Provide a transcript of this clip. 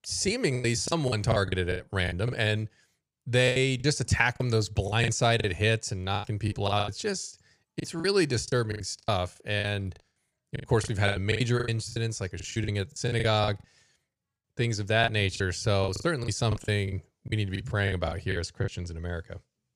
seemingly someone targeted at random. And they just attack them, those blindsided hits and knocking people out. It's just, it's really disturbing stuff. And of course, we've had the major incidents like a shooting at synagogue, things of that nature. So, certainly something we need to be praying about here as Christians in America